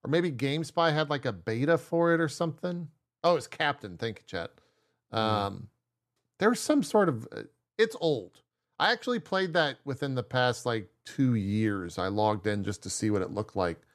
or maybe game spy had like a beta for it or something oh it's captain thank you chet um mm-hmm. there's some sort of uh, it's old i actually played that within the past like two years i logged in just to see what it looked like